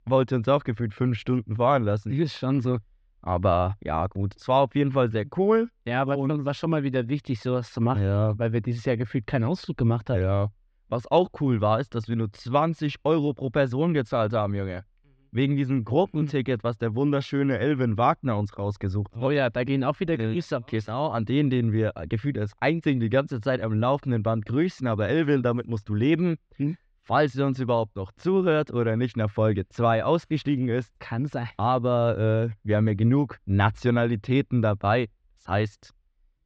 wollte uns auch gefühlt fünf Stunden fahren lassen. Die ist schon so. Aber ja, gut. Es war auf jeden Fall sehr cool. Ja, aber uns war schon mal wieder wichtig, sowas zu machen, ja. weil wir dieses Jahr gefühlt keinen Ausflug gemacht haben. Ja. Was auch cool war, ist, dass wir nur 20 Euro pro Person gezahlt haben, Junge. Wegen diesem Gruppenticket, mhm. was der wunderschöne Elvin Wagner uns rausgesucht hat. Oh ja, da gehen auch wieder Grüße. Äh, ab. Genau, an den, denen wir gefühlt als einzigen die ganze Zeit am laufenden Band grüßen. Aber Elvin, damit musst du leben. Mhm. Falls ihr uns überhaupt noch zuhört oder nicht in der Folge 2 ausgestiegen ist, kann sein. Aber äh, wir haben ja genug Nationalitäten dabei. Das heißt,